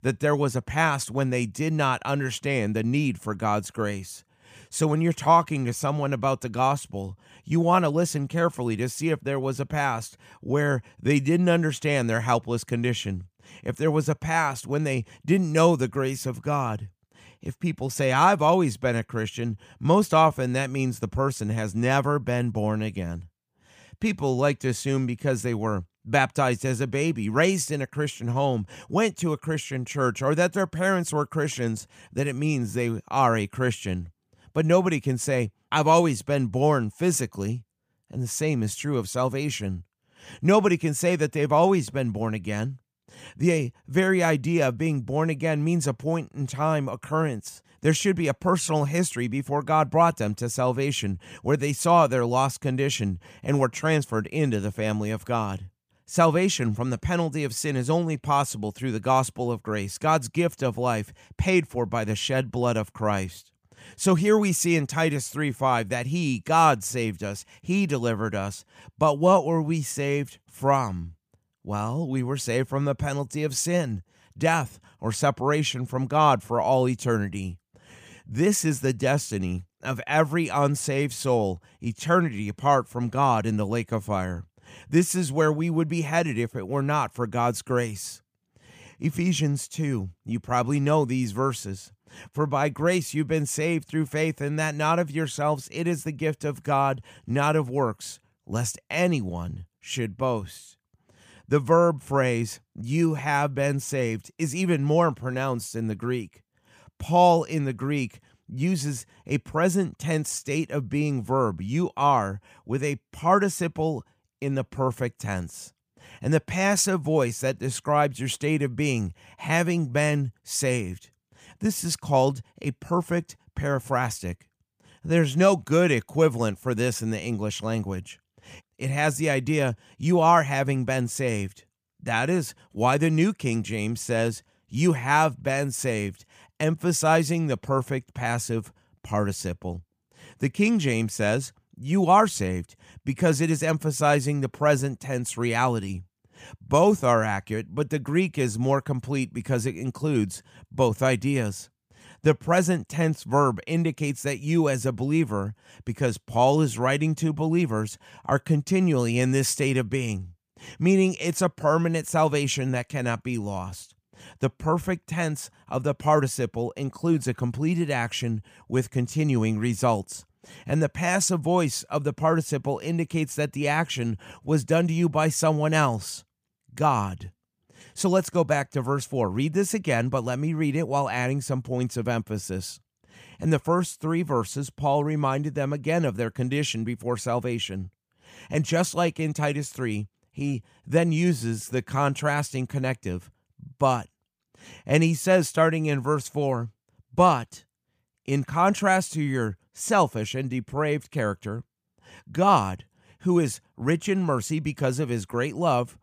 that there was a past when they did not understand the need for God's grace. So when you're talking to someone about the gospel, you want to listen carefully to see if there was a past where they didn't understand their helpless condition. If there was a past when they didn't know the grace of God. If people say, I've always been a Christian, most often that means the person has never been born again. People like to assume because they were baptized as a baby, raised in a Christian home, went to a Christian church, or that their parents were Christians, that it means they are a Christian. But nobody can say, I've always been born physically. And the same is true of salvation. Nobody can say that they've always been born again. The very idea of being born again means a point in time occurrence. There should be a personal history before God brought them to salvation where they saw their lost condition and were transferred into the family of God. Salvation from the penalty of sin is only possible through the gospel of grace, God's gift of life paid for by the shed blood of Christ. So here we see in Titus 3:5 that he God saved us, he delivered us. But what were we saved from? Well, we were saved from the penalty of sin, death or separation from God for all eternity. This is the destiny of every unsaved soul, eternity apart from God in the lake of fire. This is where we would be headed if it were not for God's grace. Ephesians 2, you probably know these verses. For by grace you've been saved through faith, and that not of yourselves, it is the gift of God, not of works, lest anyone should boast. The verb phrase, you have been saved, is even more pronounced in the Greek. Paul in the Greek uses a present tense state of being verb, you are, with a participle in the perfect tense, and the passive voice that describes your state of being, having been saved. This is called a perfect periphrastic. There's no good equivalent for this in the English language. It has the idea, you are having been saved. That is why the New King James says, you have been saved, emphasizing the perfect passive participle. The King James says, you are saved, because it is emphasizing the present tense reality. Both are accurate, but the Greek is more complete because it includes both ideas. The present tense verb indicates that you, as a believer, because Paul is writing to believers, are continually in this state of being, meaning it's a permanent salvation that cannot be lost. The perfect tense of the participle includes a completed action with continuing results. And the passive voice of the participle indicates that the action was done to you by someone else, God. So let's go back to verse 4. Read this again, but let me read it while adding some points of emphasis. In the first three verses, Paul reminded them again of their condition before salvation. And just like in Titus 3, he then uses the contrasting connective, but. And he says, starting in verse 4, but in contrast to your Selfish and depraved character, God, who is rich in mercy because of his great love